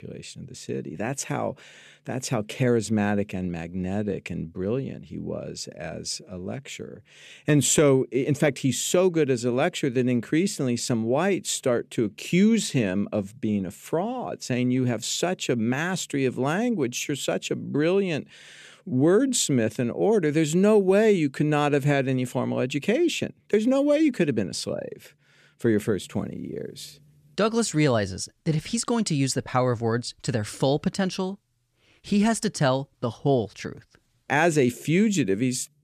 of the city. That's how, that's how charismatic and magnetic and brilliant he was as a lecturer. And so, in fact, he's so good as a lecturer that increasingly some whites start to accuse him of being a fraud, saying, You have such a mastery of language, you're such a brilliant wordsmith in order, there's no way you could not have had any formal education. There's no way you could have been a slave. For your first 20 years. Douglas realizes that if he's going to use the power of words to their full potential, he has to tell the whole truth. As a fugitive, he's